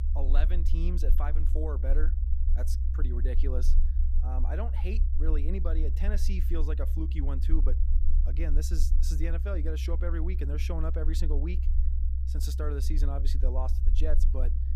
Eleven teams at five and four or better—that's pretty ridiculous. Um, I don't hate really anybody. Tennessee feels like a fluky one too, but again, this is this is the NFL. You got to show up every week, and they're showing up every single week since the start of the season. Obviously, they lost to the Jets, but